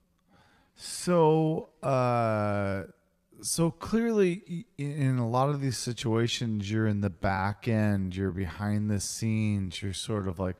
So, uh, so clearly, in a lot of these situations, you're in the back end, you're behind the scenes, you're sort of